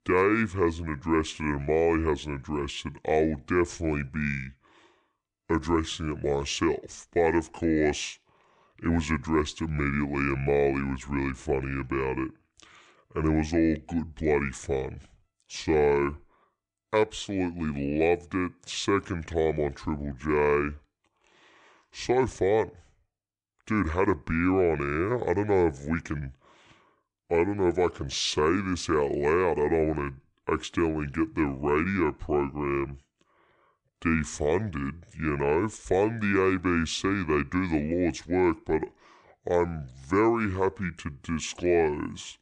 Dave hasn't addressed it and Marley hasn't addressed it, I'll definitely be addressing it myself. But of course, it was addressed immediately and Marley was really funny about it. And it was all good bloody fun. So. Absolutely loved it. Second time on Triple J. So fun. Dude, had a beer on air. I don't know if we can, I don't know if I can say this out loud. I don't want to accidentally get the radio program defunded, you know. Fund the ABC. They do the Lord's work. But I'm very happy to disclose